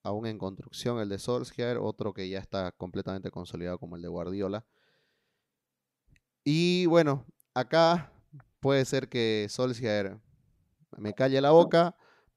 aún en construcción, el de Solskjaer. Otro que ya está completamente consolidado como el de Guardiola. Y bueno, acá puede ser que Solskjaer. Me calle la boca,